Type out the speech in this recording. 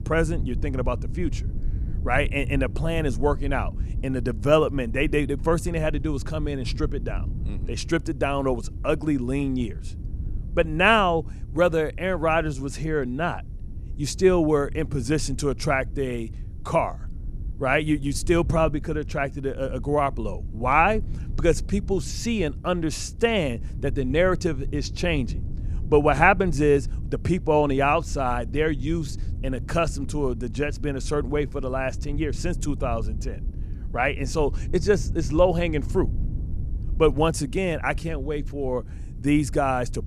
present you're thinking about the future right and, and the plan is working out And the development they, they the first thing they had to do was come in and strip it down mm-hmm. they stripped it down over those ugly lean years but now, whether Aaron Rodgers was here or not, you still were in position to attract a car, right? You, you still probably could have attracted a, a Garoppolo. Why? Because people see and understand that the narrative is changing. But what happens is the people on the outside, they're used and accustomed to a, the Jets being a certain way for the last 10 years, since 2010, right? And so it's just it's low hanging fruit. But once again, I can't wait for these guys to